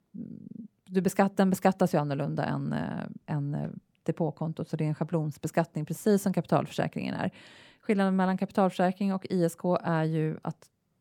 du beskat, den beskattas ju annorlunda än eh, eh, depåkontot. Så det är en schablonsbeskattning. Precis som kapitalförsäkringen är. Skillnaden mellan kapitalförsäkring och ISK är ju att